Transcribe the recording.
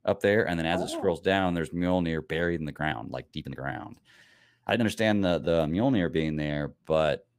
up there. And then as oh. it scrolls down, there's Mjolnir buried in the ground, like deep in the ground. I didn't understand the the Mjolnir being there, but